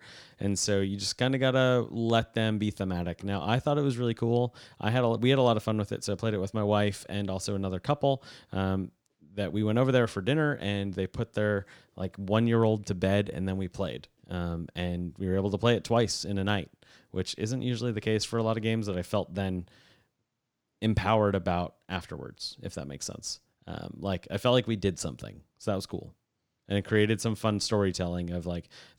and so you just kind of gotta let them be thematic. Now, I thought it was really cool. I had a, we had a lot of fun with it, so I played it with my wife and also another couple um, that we went over there for dinner, and they put their like one year old to bed, and then we played, um, and we were able to play it twice in a night, which isn't usually the case for a lot of games. That I felt then empowered about afterwards, if that makes sense. Um, like I felt like we did something, so that was cool, and it created some fun storytelling of like